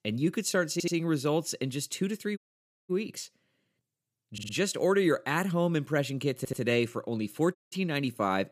and you could start seeing results in just two to three weeks. Just order your at home impression kit today for only